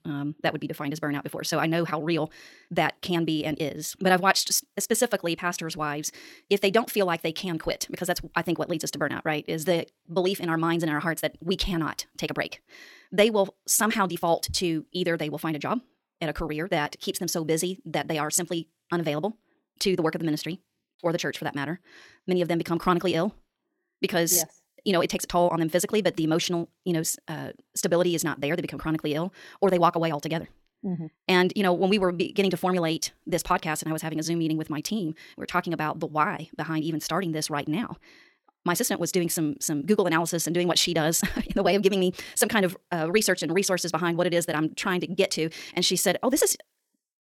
um, that would be defined as burnout before so i know how real that can be and is. But I've watched specifically pastors' wives, if they don't feel like they can quit, because that's I think what leads us to burnout, right? Is the belief in our minds and in our hearts that we cannot take a break. They will somehow default to either they will find a job at a career that keeps them so busy that they are simply unavailable. To the work of the ministry or the church for that matter. Many of them become chronically ill because, yes. you know, it takes a toll on them physically, but the emotional, you know, uh, stability is not there. They become chronically ill or they walk away altogether. Mm-hmm. And, you know, when we were beginning to formulate, this podcast and i was having a zoom meeting with my team we we're talking about the why behind even starting this right now my assistant was doing some some google analysis and doing what she does in the way of giving me some kind of uh, research and resources behind what it is that i'm trying to get to and she said oh this is